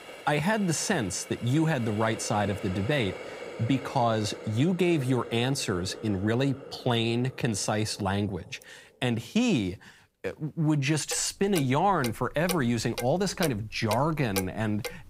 I had the sense that you had the right side of the debate because you gave your answers in really plain, concise language. And he would just spin a yarn forever using all this kind of jargon and,